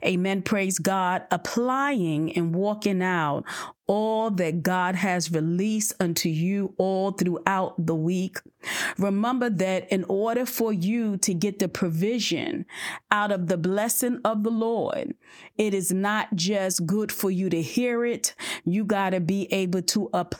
Amen. Praise God. Applying and walking out all that God has released unto you all throughout the week. Remember that in order for you to get the provision out of the blessing of the Lord, it is not just good for you to hear it. You got to be able to